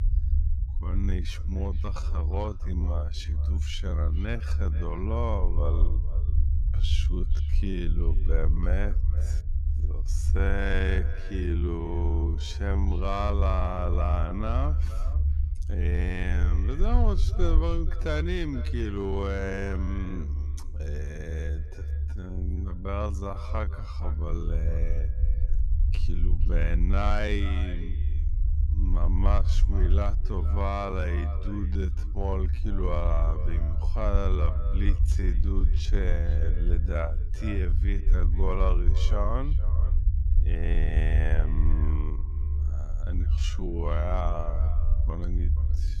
כל מיני שמועות אחרות עם השיתוף של הנכד או לא, אבל... פשוט כאילו באמת, זה עושה כאילו שם רע לענף. וזהו, שני דברים קטנים, כאילו, נדבר על זה אחר כך, אבל כאילו בעיניי ממש מילה טובה על העידוד אתמול, כאילו במיוחד על הבליץ עידוד שלדעתי הביא את הגול הראשון. אני חושב שהוא היה, בוא נגיד,